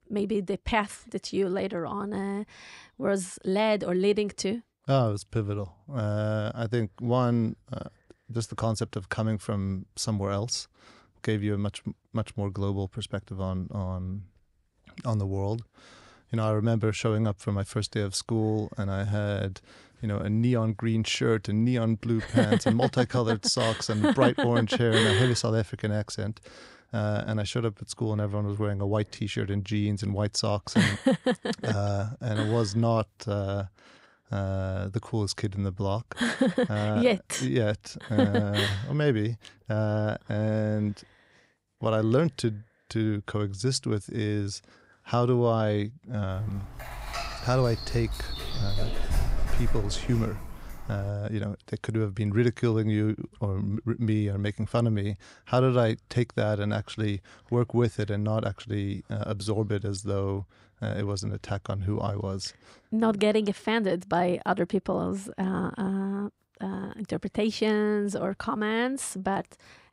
maybe the path that you later on uh, was led or leading to oh it was pivotal uh, i think one uh, just the concept of coming from somewhere else gave you a much m- much more global perspective on on on the world you know i remember showing up for my first day of school and i had you know, a neon green shirt and neon blue pants and multicolored socks and bright orange hair and a heavy South African accent. Uh, and I showed up at school and everyone was wearing a white t shirt and jeans and white socks. And, uh, and I was not uh, uh, the coolest kid in the block. Uh, yet. Yet. Uh, or maybe. Uh, and what I learned to, to coexist with is how do I, um, how do I take. Uh, people's humor uh, you know they could have been ridiculing you or me or making fun of me how did i take that and actually work with it and not actually uh, absorb it as though uh, it was an attack on who i was not getting offended by other people's uh, uh, uh, interpretations or comments but